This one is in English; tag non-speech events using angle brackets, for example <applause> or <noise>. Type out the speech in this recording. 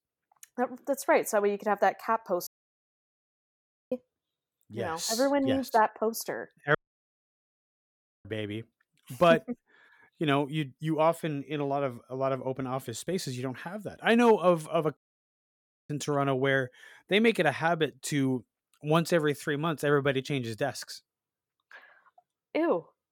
That, that's right. So that you could have that cap poster Yes, you know, everyone yes. needs that poster. Everybody there, baby." But. <laughs> you know you you often in a lot of a lot of open office spaces you don't have that i know of of a in toronto where they make it a habit to once every 3 months everybody changes desks ew